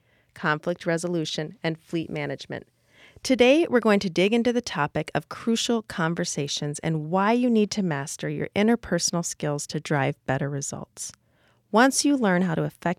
conflict resolution, and fleet management. Today we're going to dig into the topic of crucial conversations and why you need to master your interpersonal skills to drive better results. Once you learn how to